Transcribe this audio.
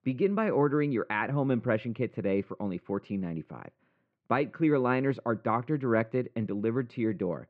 begin by ordering your at-home impression kit today for only $14.95 bite clear aligners are doctor directed and delivered to your door